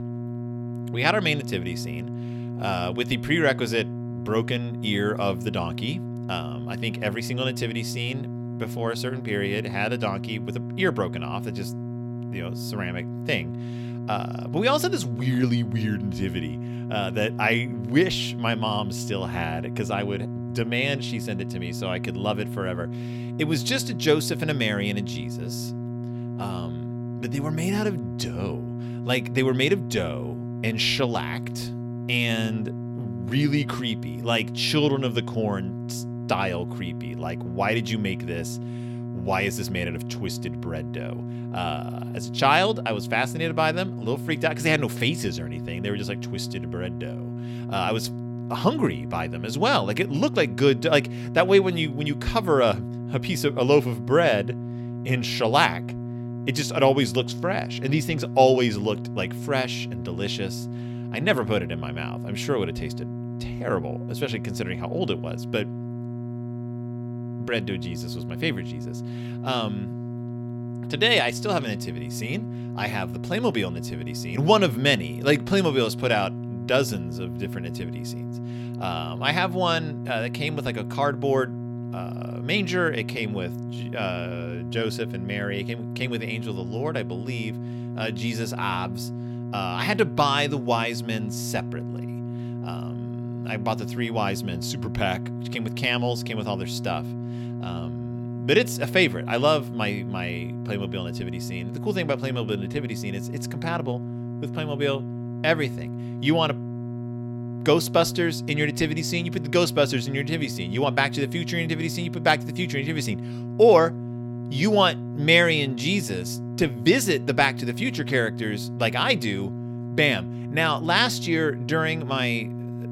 we had our main nativity scene uh, with the prerequisite broken ear of the donkey um, i think every single nativity scene before a certain period had a donkey with an ear broken off that just you know ceramic thing uh, but we also had this weirdly weird nativity uh, that i wish my mom still had because i would demand she send it to me so i could love it forever it was just a joseph and a mary and a jesus um, but they were made out of dough, like they were made of dough and shellacked and really creepy, like Children of the Corn style creepy. Like, why did you make this? Why is this made out of twisted bread dough? Uh, as a child, I was fascinated by them, a little freaked out because they had no faces or anything. They were just like twisted bread dough. Uh, I was hungry by them as well. Like it looked like good. Like that way, when you when you cover a a piece of a loaf of bread in shellac. It just it always looks fresh, and these things always looked like fresh and delicious. I never put it in my mouth. I'm sure it would have tasted terrible, especially considering how old it was. But bread dough Jesus was my favorite Jesus. Um, today I still have a nativity scene. I have the Playmobil nativity scene, one of many. Like Playmobil has put out dozens of different nativity scenes. Um, I have one uh, that came with like a cardboard. Uh, manger it came with uh joseph and mary it came, came with the angel of the lord i believe uh, jesus abs uh, i had to buy the wise men separately um, i bought the three wise men super pack which came with camels came with all their stuff um, but it's a favorite i love my my playmobil nativity scene the cool thing about playmobil nativity scene is it's compatible with playmobil everything you want to ghostbusters in your nativity scene you put the ghostbusters in your nativity scene you want back to the future nativity scene you put back to the future nativity scene or you want mary and jesus to visit the back to the future characters like i do bam now last year during my